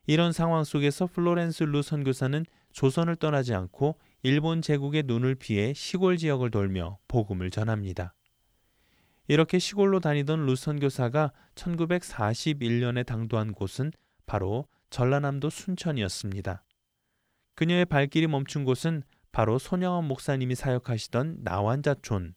이런 상황 속에서 플로렌스 루 선교사는 조선을 떠나지 않고 일본 제국의 눈을 피해 시골 지역을 돌며 복음을 전합니다. 이렇게 시골로 다니던 루 선교사가 1941년에 당도한 곳은 바로 전라남도 순천이었습니다. 그녀의 발길이 멈춘 곳은 바로 손영원 목사님이 사역하시던 나완자촌,